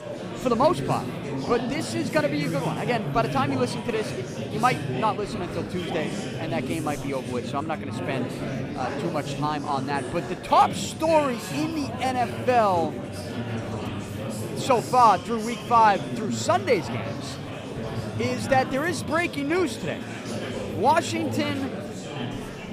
for the most part. But this is going to be a good one. Again, by the time you listen to this, it, you might not listen until Tuesday, and that game might be over with. So I'm not going to spend uh, too much time on that. But the top story in the NFL so far through week five, through Sunday's games, is that there is breaking news today. Washington